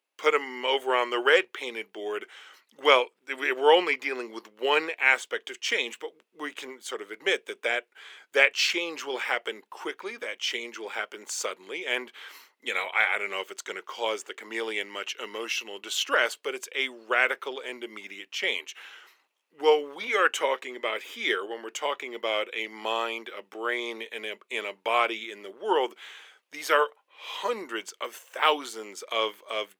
put them over on the red painted board, well, we're only dealing with one aspect of change, but we can sort of admit that that that change will happen quickly that change will happen suddenly and you know i, I don't know if it's going to cause the chameleon much emotional distress but it's a radical and immediate change well we are talking about here when we're talking about a mind a brain and a, in a body in the world these are hundreds of thousands of, of